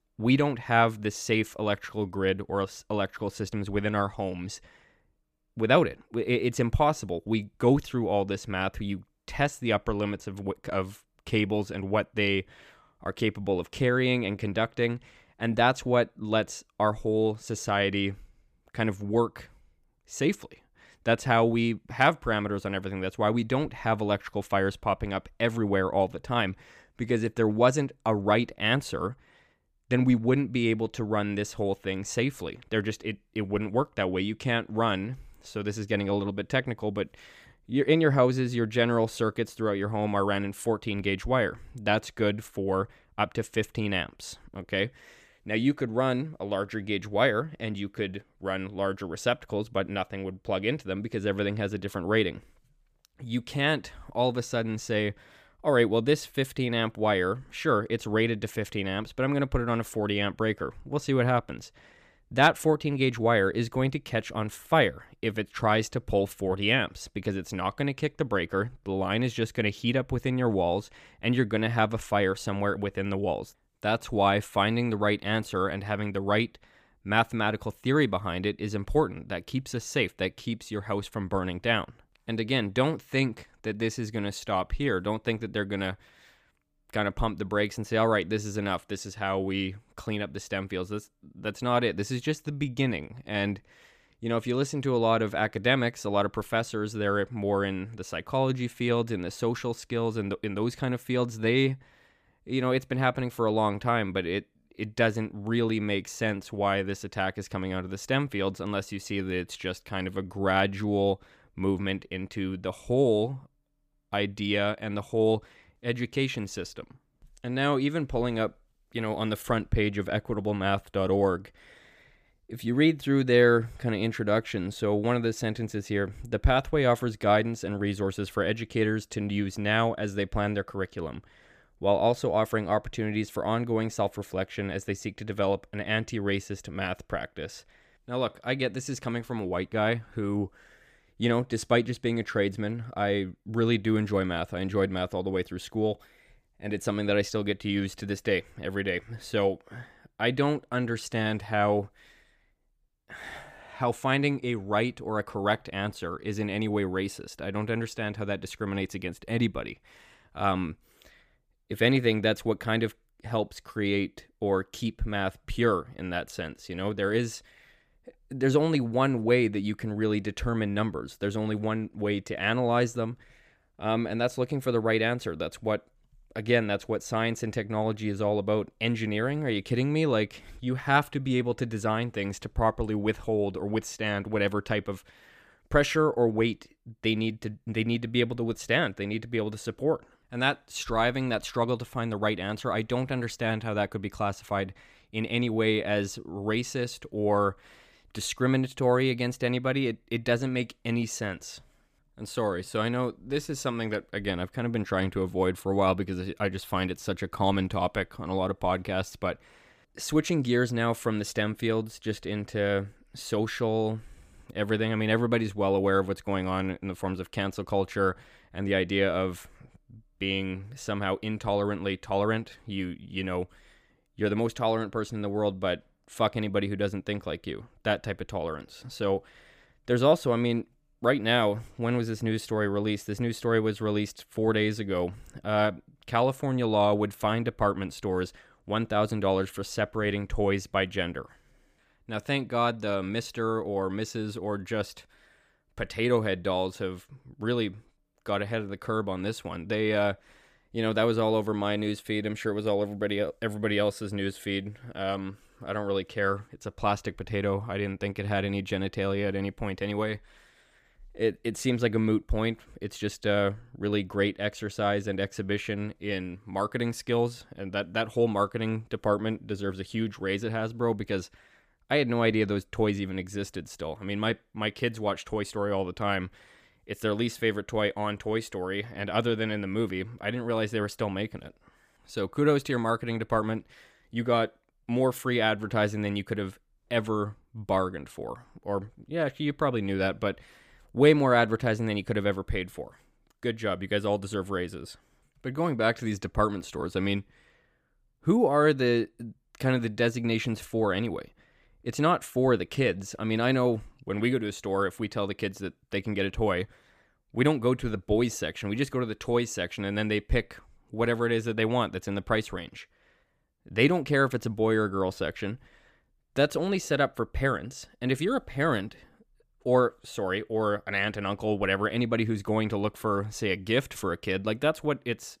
we don't have the safe electrical grid or electrical systems within our homes without it. It's impossible. We go through all this math, you test the upper limits of. of Cables and what they are capable of carrying and conducting. And that's what lets our whole society kind of work safely. That's how we have parameters on everything. That's why we don't have electrical fires popping up everywhere all the time. Because if there wasn't a right answer, then we wouldn't be able to run this whole thing safely. They're just, it, it wouldn't work that way. You can't run. So this is getting a little bit technical, but. Your in your houses, your general circuits throughout your home are ran in 14 gauge wire. That's good for up to 15 amps. Okay, now you could run a larger gauge wire and you could run larger receptacles, but nothing would plug into them because everything has a different rating. You can't all of a sudden say, "All right, well this 15 amp wire, sure, it's rated to 15 amps, but I'm going to put it on a 40 amp breaker. We'll see what happens." That 14 gauge wire is going to catch on fire if it tries to pull 40 amps because it's not going to kick the breaker. The line is just going to heat up within your walls and you're going to have a fire somewhere within the walls. That's why finding the right answer and having the right mathematical theory behind it is important. That keeps us safe. That keeps your house from burning down. And again, don't think that this is going to stop here. Don't think that they're going to. Kind of pump the brakes and say, "All right, this is enough. This is how we clean up the STEM fields. That's that's not it. This is just the beginning." And you know, if you listen to a lot of academics, a lot of professors, they're more in the psychology fields, in the social skills, and the, in those kind of fields. They, you know, it's been happening for a long time. But it it doesn't really make sense why this attack is coming out of the STEM fields, unless you see that it's just kind of a gradual movement into the whole idea and the whole. Education system. And now, even pulling up, you know, on the front page of equitablemath.org, if you read through their kind of introduction, so one of the sentences here the pathway offers guidance and resources for educators to use now as they plan their curriculum, while also offering opportunities for ongoing self reflection as they seek to develop an anti racist math practice. Now, look, I get this is coming from a white guy who you know despite just being a tradesman i really do enjoy math i enjoyed math all the way through school and it's something that i still get to use to this day every day so i don't understand how how finding a right or a correct answer is in any way racist i don't understand how that discriminates against anybody um, if anything that's what kind of helps create or keep math pure in that sense you know there is there's only one way that you can really determine numbers. There's only one way to analyze them, um, and that's looking for the right answer. That's what, again, that's what science and technology is all about. Engineering? Are you kidding me? Like you have to be able to design things to properly withhold or withstand whatever type of pressure or weight they need to. They need to be able to withstand. They need to be able to support. And that striving, that struggle to find the right answer. I don't understand how that could be classified in any way as racist or discriminatory against anybody it, it doesn't make any sense And sorry so i know this is something that again i've kind of been trying to avoid for a while because i just find it's such a common topic on a lot of podcasts but switching gears now from the stem fields just into social everything i mean everybody's well aware of what's going on in the forms of cancel culture and the idea of being somehow intolerantly tolerant you you know you're the most tolerant person in the world but Fuck anybody who doesn't think like you. That type of tolerance. So there's also, I mean, right now, when was this news story released? This news story was released four days ago. Uh, California law would fine department stores $1,000 for separating toys by gender. Now, thank God the Mr. or Mrs. or just potato head dolls have really got ahead of the curb on this one. They, uh, you know that was all over my newsfeed. I'm sure it was all everybody everybody else's newsfeed. Um, I don't really care. It's a plastic potato. I didn't think it had any genitalia at any point. Anyway, it, it seems like a moot point. It's just a really great exercise and exhibition in marketing skills, and that, that whole marketing department deserves a huge raise at Hasbro because I had no idea those toys even existed. Still, I mean, my, my kids watch Toy Story all the time it's their least favorite toy on toy story and other than in the movie i didn't realize they were still making it. so kudo's to your marketing department. you got more free advertising than you could have ever bargained for. or yeah, you probably knew that, but way more advertising than you could have ever paid for. good job. you guys all deserve raises. but going back to these department stores, i mean, who are the kind of the designations for anyway? It's not for the kids I mean I know when we go to a store if we tell the kids that they can get a toy we don't go to the boys section we just go to the toys section and then they pick whatever it is that they want that's in the price range they don't care if it's a boy or a girl section that's only set up for parents and if you're a parent or sorry or an aunt and uncle whatever anybody who's going to look for say a gift for a kid like that's what it's